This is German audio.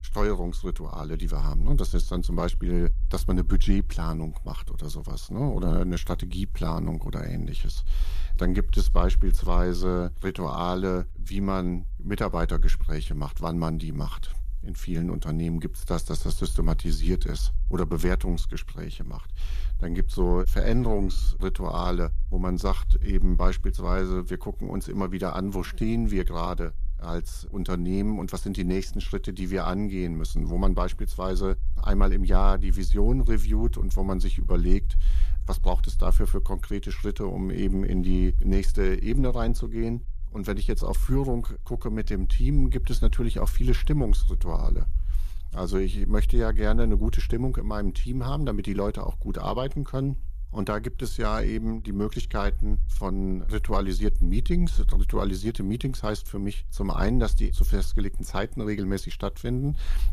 Steuerungsrituale, die wir haben. Ne? Das ist dann zum Beispiel, dass man eine Budgetplanung macht oder sowas. Ne? Oder eine Strategieplanung oder ähnliches. Dann gibt es beispielsweise Rituale, wie man Mitarbeitergespräche macht, wann man die macht. In vielen Unternehmen gibt es das, dass das systematisiert ist oder Bewertungsgespräche macht. Dann gibt es so Veränderungsrituale, wo man sagt eben beispielsweise, wir gucken uns immer wieder an, wo stehen wir gerade als Unternehmen und was sind die nächsten Schritte, die wir angehen müssen, wo man beispielsweise einmal im Jahr die Vision reviewt und wo man sich überlegt, was braucht es dafür für konkrete Schritte, um eben in die nächste Ebene reinzugehen und wenn ich jetzt auf Führung gucke mit dem Team gibt es natürlich auch viele Stimmungsrituale. Also ich möchte ja gerne eine gute Stimmung in meinem Team haben, damit die Leute auch gut arbeiten können und da gibt es ja eben die Möglichkeiten von ritualisierten Meetings. Ritualisierte Meetings heißt für mich zum einen, dass die zu festgelegten Zeiten regelmäßig stattfinden,